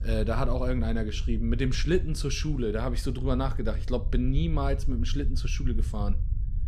da hat auch irgendeiner geschrieben, mit dem Schlitten zur Schule, da habe ich so drüber nachgedacht. Ich glaube, bin niemals mit dem Schlitten zur Schule gefahren.